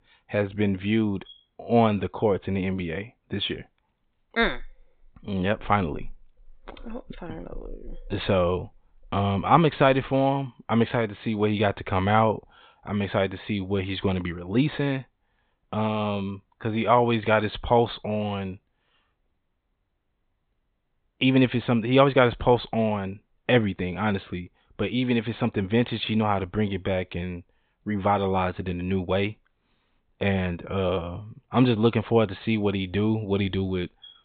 has been viewed. On the courts in the NBA this year, mm. yep. Finally. finally, So, um, I'm excited for him. I'm excited to see what he got to come out. I'm excited to see what he's going to be releasing. Um, cause he always got his pulse on. Even if it's something, he always got his pulse on everything. Honestly, but even if it's something vintage, he you know how to bring it back and revitalize it in a new way, and uh. I'm just looking forward to see what he do. What he do with